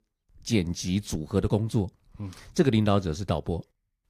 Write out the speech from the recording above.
剪辑组合的工作。嗯，这个领导者是导播。